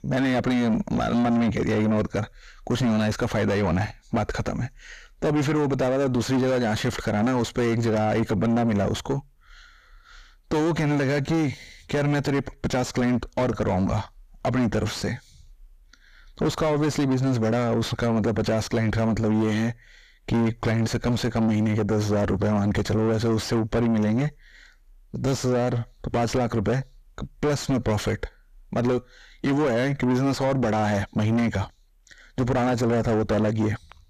मैंने अपनी मन में कह दिया इग्नोर कर कुछ नहीं होना इसका फ़ायदा ही होना है बात ख़त्म है तो अभी फिर वो बता रहा था दूसरी जगह जहाँ शिफ्ट कराना उस पर एक जगह एक बंदा मिला उसको तो वो कहने लगा कि यार मैं तेरे पचास क्लाइंट और करवाऊँगा अपनी तरफ से तो उसका ऑब्वियसली बिज़नेस बढ़ा उसका मतलब पचास क्लाइंट का मतलब ये है कि क्लाइंट से कम से कम महीने के दस हज़ार रुपये मान के चलो वैसे उससे ऊपर ही मिलेंगे दस हज़ार तो पाँच लाख रुपए प्लस में प्रॉफ़िट मतलब ये वो है कि बिज़नेस और बढ़ा है महीने का जो पुराना चल रहा था वो तो अलग ही है